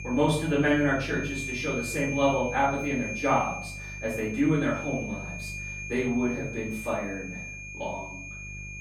Were most of the men in our churches to show the same level of apathy in their jobs as they do in their home lives, they would have been fired long